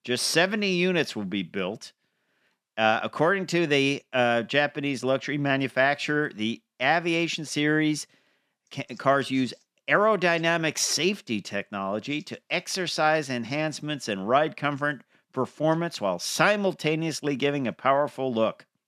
Just 70 units will be built. Uh, according to the uh, Japanese luxury manufacturer, the Aviation Series cars use aerodynamic safety technology to exercise enhancements and ride comfort performance while simultaneously giving a powerful look.